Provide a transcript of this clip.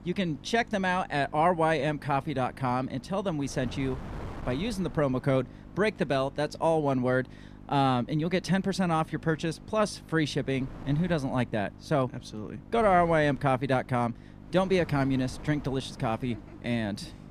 You can check them out at rymcoffee.com and tell them we sent you by using the promo code break the bell. That's all one word. Um, and you'll get 10% off your purchase plus free shipping. And who doesn't like that? So absolutely, go to rymcoffee.com. Don't be a communist. Drink delicious coffee. And